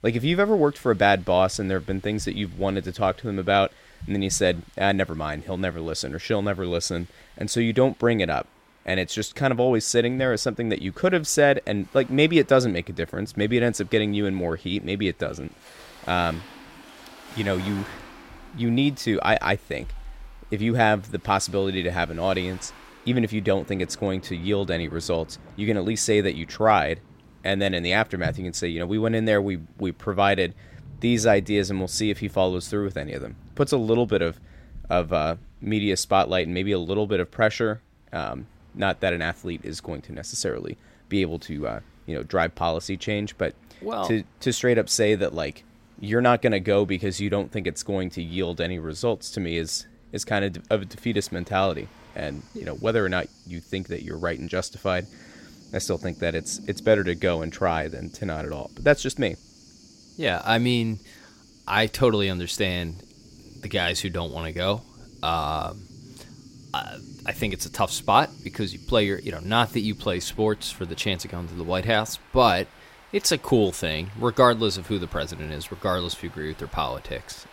like if you've ever worked for a bad boss and there have been things that you've wanted to talk to them about and then you said ah, never mind he'll never listen or she'll never listen and so you don't bring it up and it's just kind of always sitting there as something that you could have said and like maybe it doesn't make a difference maybe it ends up getting you in more heat maybe it doesn't um, you know you you need to i i think if you have the possibility to have an audience even if you don't think it's going to yield any results, you can at least say that you tried, and then in the aftermath you can say, you know, we went in there, we we provided these ideas, and we'll see if he follows through with any of them. puts a little bit of of uh, media spotlight and maybe a little bit of pressure. Um, not that an athlete is going to necessarily be able to uh, you know drive policy change, but well. to to straight up say that like you're not going to go because you don't think it's going to yield any results to me is is kind of a defeatist mentality. And you know whether or not you think that you're right and justified, I still think that it's it's better to go and try than to not at all. But that's just me. Yeah, I mean, I totally understand the guys who don't want to go. Um, I, I think it's a tough spot because you play your you know not that you play sports for the chance of going to the White House, but. It's a cool thing, regardless of who the president is, regardless if you agree with their politics.